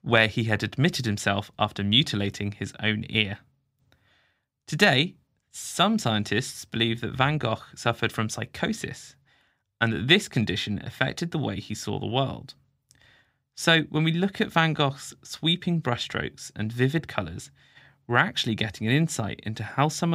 where he had admitted himself after mutilating his own ear. Today, some scientists believe that Van Gogh suffered from psychosis and that this condition affected the way he saw the world. So when we look at Van Gogh's sweeping brushstrokes and vivid colours, we're actually getting an insight into how